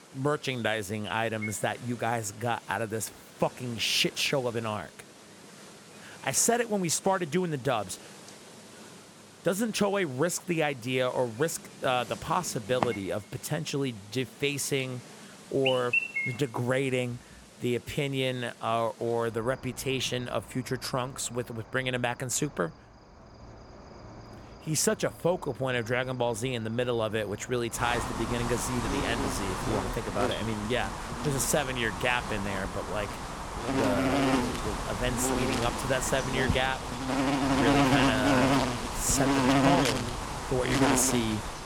merchandising items that you guys got out of this fucking shit show of an arc. I said it when we started doing the dubs. Doesn't Choey risk the idea or risk uh, the possibility of potentially defacing or degrading the opinion uh, or the reputation of future trunks with with bringing him back in Super? He's such a focal point of Dragon Ball Z in the middle of it, which really ties the beginning of Z to the end of Z. If you want to think about it, I mean, yeah, there's a seven year gap in there, but like the the events leading up to that 7-year gap really kind of set the tone for what you're going to see